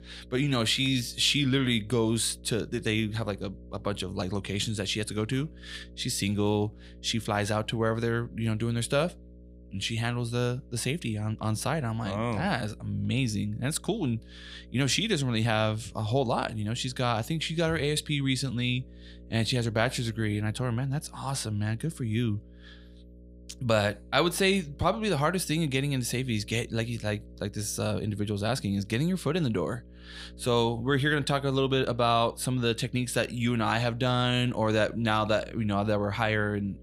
But you know, she's she literally goes to They have like a, a bunch of like locations that she has to go to. She's single. She flies out to wherever they're you know doing their stuff, and she handles the the safety on on site. I'm like, oh. that's amazing. That's cool. And you know, she doesn't really have a whole lot. You know, she's got. I think she got her ASP recently, and she has her bachelor's degree. And I told her, man, that's awesome, man. Good for you. But I would say probably the hardest thing in getting into safety is get like like like this uh, individual is asking is getting your foot in the door. So we're here going to talk a little bit about some of the techniques that you and I have done, or that now that we you know that we're higher in,